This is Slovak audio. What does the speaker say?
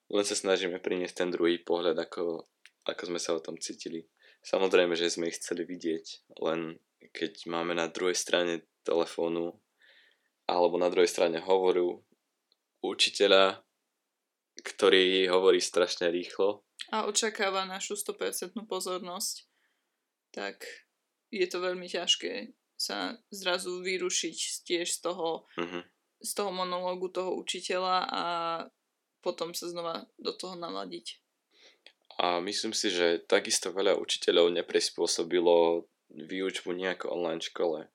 Len sa snažíme priniesť ten druhý pohľad, ako, ako sme sa o tom cítili. Samozrejme, že sme ich chceli vidieť, len keď máme na druhej strane telefónu, alebo na druhej strane hovoru učiteľa, ktorý hovorí strašne rýchlo. A očakáva našu 100% pozornosť. Tak. Je to veľmi ťažké sa zrazu vyrušiť z toho, uh-huh. toho monológu toho učiteľa a potom sa znova do toho naladiť. A myslím si, že takisto veľa učiteľov neprispôsobilo výučbu nejako online škole.